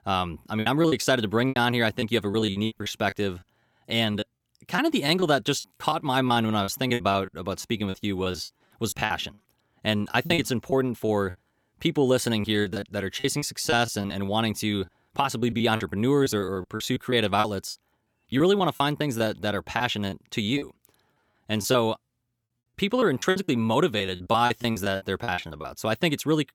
Um, I mean, I'm really excited to bring you on here. I think you have a really unique perspective. And kind of the angle that just caught my mind when I was thinking about, about speaking with you was, was passion. And I think mm. it's important for people listening here that, that are chasing success and, and wanting to possibly be entrepreneurs or, or pursue creative outlets, you really want to find things that, that are passionate to you. And so people are intrinsically motivated by things that they're passionate about. So I think it's really,